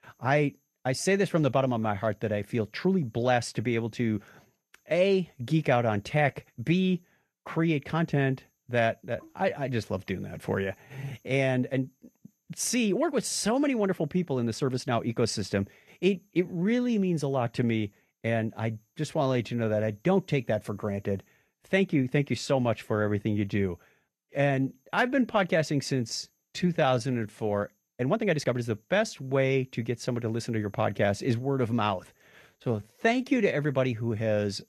I I say this from the bottom of my heart that I feel truly blessed to be able to a geek out on tech, B, create content that, that I, I just love doing that for you. And and C work with so many wonderful people in the ServiceNow ecosystem. it, it really means a lot to me. And I just want to let you know that I don't take that for granted. Thank you. Thank you so much for everything you do. And I've been podcasting since 2004. And one thing I discovered is the best way to get someone to listen to your podcast is word of mouth. So thank you to everybody who has